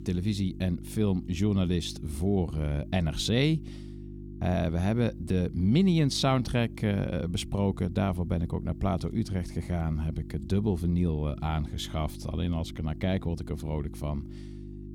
televisie- en filmjournalist voor uh, NRC. Uh, we hebben de Minion soundtrack uh, besproken. Daarvoor ben ik ook naar Plato Utrecht gegaan. Daar heb ik dubbel vinyl uh, aangeschaft. Alleen als ik er naar kijk word ik er vrolijk van.